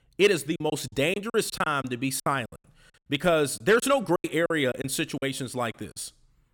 it is the most dangerous time to be silent. Because there's no gray area in situations like this.